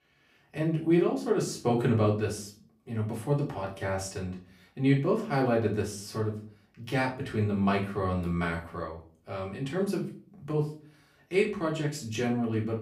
and we'd all sort of spoken about this you know before the podcast and and you'd both highlighted this sort of gap between the micro and the macro um, in terms of both aid projects generally but